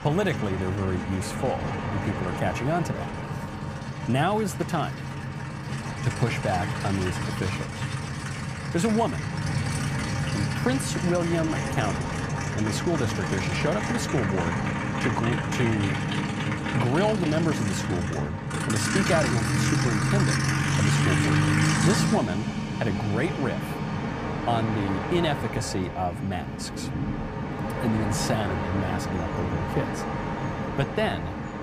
Politically, they're very useful, and people are catching on to that now. Now is the time to push back on these officials. There's a woman in Prince William County in the school district there she showed up to the school board to gr- to grill the members of the school board and to speak out against the superintendent of the school board there this woman had a great riff on the inefficacy of masks and the insanity of masking up the little kids but then